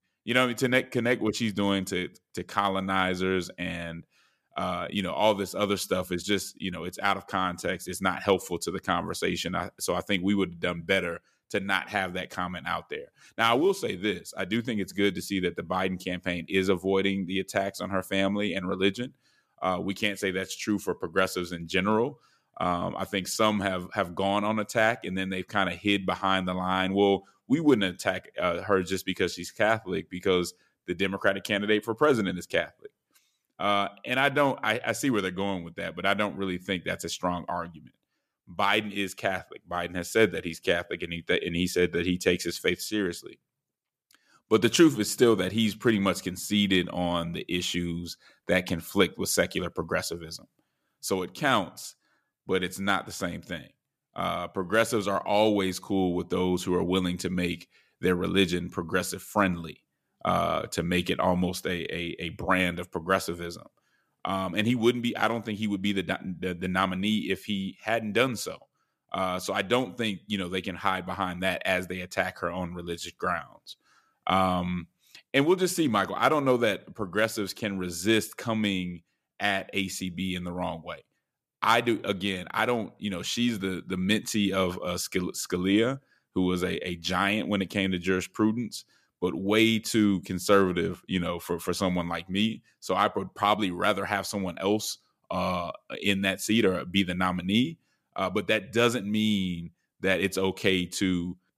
you know, to ne- connect what she's doing to to colonizers and uh you know, all this other stuff is just, you know, it's out of context, it's not helpful to the conversation I, so I think we would have done better to not have that comment out there. Now, I will say this: I do think it's good to see that the Biden campaign is avoiding the attacks on her family and religion. Uh, we can't say that's true for progressives in general. Um, I think some have have gone on attack and then they've kind of hid behind the line. Well, we wouldn't attack uh, her just because she's Catholic because the Democratic candidate for president is Catholic. Uh, and I don't. I, I see where they're going with that, but I don't really think that's a strong argument. Biden is Catholic. Biden has said that he's Catholic and he, th- and he said that he takes his faith seriously. But the truth is still that he's pretty much conceded on the issues that conflict with secular progressivism. So it counts, but it's not the same thing. Uh, progressives are always cool with those who are willing to make their religion progressive friendly, uh, to make it almost a, a, a brand of progressivism. Um, and he wouldn't be, I don't think he would be the, the, the nominee if he hadn't done so. Uh, so I don't think, you know, they can hide behind that as they attack her on religious grounds. Um, and we'll just see, Michael. I don't know that progressives can resist coming at ACB in the wrong way. I do, again, I don't, you know, she's the the mentee of uh, Scalia, who was a, a giant when it came to jurisprudence. But way too conservative, you know, for for someone like me. So I would probably rather have someone else uh, in that seat or be the nominee. Uh, but that doesn't mean that it's okay to